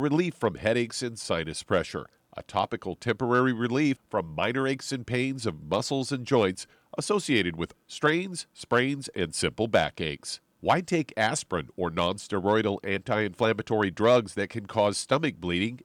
relief from headaches and sinus pressure, a topical temporary relief from minor aches and pains of muscles and joints associated with strains, sprains, and simple backaches. Why take aspirin or non steroidal anti inflammatory drugs that can cause stomach bleeding